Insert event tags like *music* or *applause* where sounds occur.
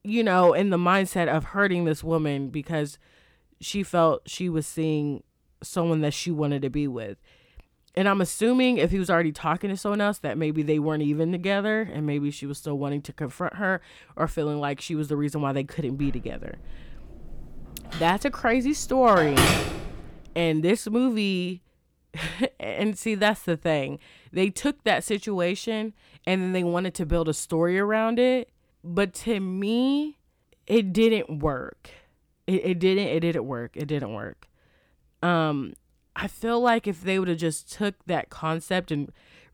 you know, in the mindset of hurting this woman because she felt she was seeing someone that she wanted to be with and i'm assuming if he was already talking to someone else that maybe they weren't even together and maybe she was still wanting to confront her or feeling like she was the reason why they couldn't be together that's a crazy story and this movie *laughs* and see that's the thing they took that situation and then they wanted to build a story around it but to me it didn't work it, it didn't it didn't work it didn't work um I feel like if they would have just took that concept and